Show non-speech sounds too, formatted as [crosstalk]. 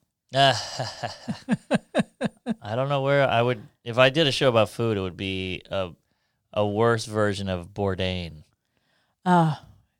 [laughs] i don't know where i would if i did a show about food it would be a a worse version of bourdain uh